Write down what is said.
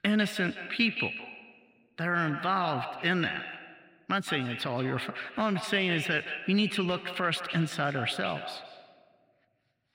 innocent people that are involved in that. I'm not saying it's all your fault. All I'm saying is that we need to look first inside ourselves.